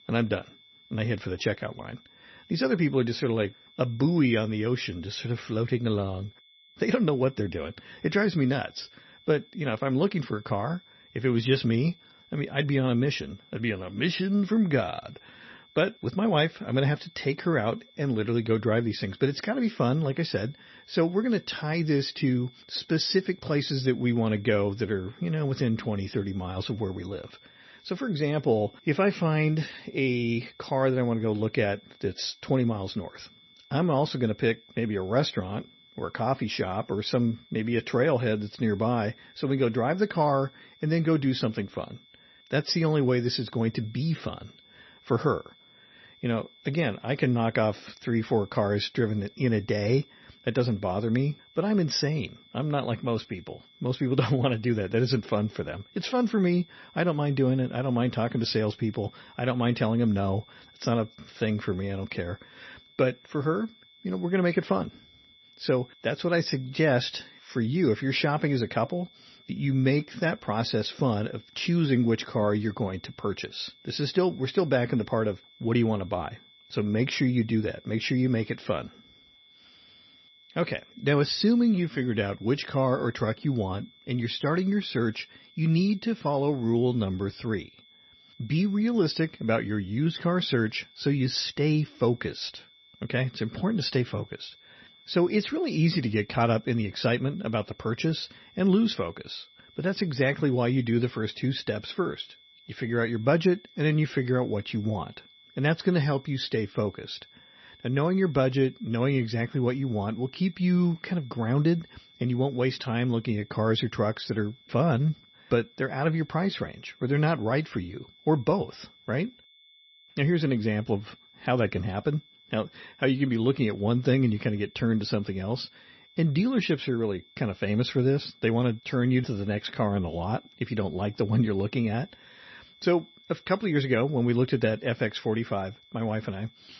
and i'm done and i head for the checkout line these other people are just sort of like a buoy on the ocean just sort of floating along they don't know what they're doing it drives me nuts but you know if i'm looking for a car if it was just me i mean i'd be on a mission i'd be on a mission from god but with my wife, I'm gonna to have to take her out and literally go drive these things. But it's gotta be fun, like I said. So we're gonna tie this to specific places that we wanna go that are, you know, within 20, 30 miles of where we live. So for example, if I find a car that I wanna go look at that's 20 miles north, I'm also gonna pick maybe a restaurant or a coffee shop or some, maybe a trailhead that's nearby. So we go drive the car and then go do something fun. That's the only way this is going to be fun for her. You know, again, I can knock off three, four cars driven in a day. That doesn't bother me, but I'm insane. I'm not like most people. Most people don't want to do that. That isn't fun for them. It's fun for me. I don't mind doing it. I don't mind talking to salespeople. I don't mind telling them no. It's not a thing for me. I don't care. But for her, you know, we're going to make it fun. So that's what I suggest for you if you're shopping as a couple that you make that process fun of choosing which car you're going to purchase. This is still we're still back in the part of what do you want to buy? So make sure you do that. Make sure you make it fun. Okay. Now assuming you figured out which car or truck you want and you're starting your search, you need to follow rule number 3. Be realistic about your used car search so you stay focused. Okay? It's important to stay focused. So, it's really easy to get caught up in the excitement about the purchase and lose focus. But that's exactly why you do the first two steps first. You figure out your budget, and then you figure out what you want. And that's going to help you stay focused. Now, knowing your budget, knowing exactly what you want will keep you kind of grounded, and you won't waste time looking at cars or trucks that are fun, but they're out of your price range, or they're not right for you, or both, right? Now, here's an example of how that can happen. Now, how you can be looking at one thing and you kind of get turned to something else. And dealerships are really kind of famous for this. They want to turn you to the next car in the lot if you don't like the one you're looking at. So, a couple of years ago, when we looked at that FX45, my wife and I,